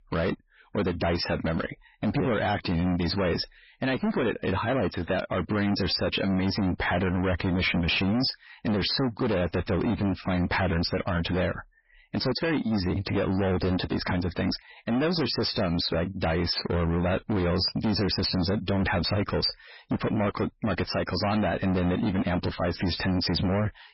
right? Or the dice have memory, and people yeah. are acting in these ways. And I think what it, it highlights is that our brains are such amazing pattern recognition machines, and they're so good at it that they'll even find patterns that aren't there. And so it's very easy to get lulled into these kinds of things. And those are systems like dice or roulette wheels. These are systems that don't have cycles. You put market cycles on that, and then that even amplifies these tendencies more